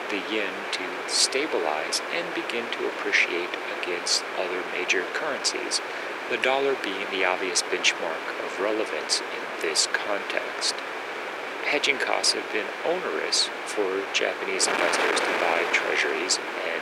the yen to stabilize and begin to appreciate against other major currencies, the dollar being the obvious benchmark of relevance in this context. Hedging costs have been onerous for Japanese investors to buy treasuries